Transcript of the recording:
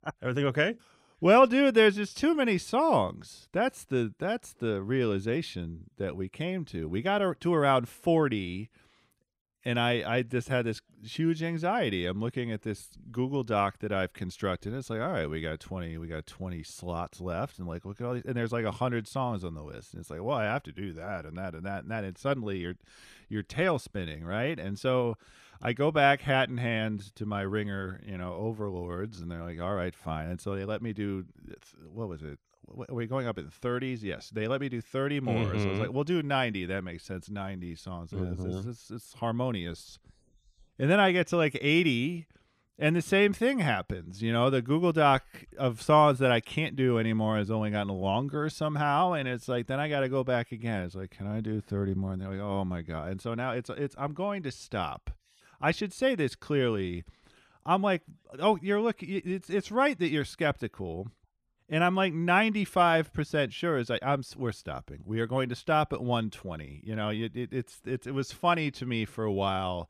Everything okay? Well, dude, there's just too many songs. That's the that's the realization that we came to. We got to around forty. And I, I, just had this huge anxiety. I'm looking at this Google Doc that I've constructed. And it's like, all right, we got twenty, we got twenty slots left, and I'm like, Look at all these. And there's like hundred songs on the list. And it's like, well, I have to do that and that and that and that. And suddenly you're, you're tail spinning, right? And so, I go back hat in hand to my ringer, you know, overlords, and they're like, all right, fine. And so they let me do, what was it? We're we going up in thirties. Yes, they let me do thirty more. Mm-hmm. So I was like, "We'll do ninety. That makes sense. Ninety songs. Mm-hmm. It's, it's, it's, it's harmonious." And then I get to like eighty, and the same thing happens. You know, the Google Doc of songs that I can't do anymore has only gotten longer somehow. And it's like, then I got to go back again. It's like, can I do thirty more? And they're like, "Oh my god!" And so now it's it's I'm going to stop. I should say this clearly. I'm like, oh, you're looking. It's it's right that you're skeptical. And I'm like 95% sure. Is like I'm. We're stopping. We are going to stop at 120. You know, it, it, it's it, it was funny to me for a while